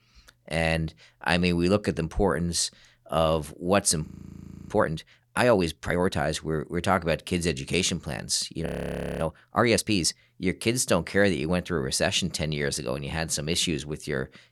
and i mean we look at the importance of what's important i always prioritize we're, we're talking about kids education plans you know resps your kids don't care that you went through a recession 10 years ago and you had some issues with your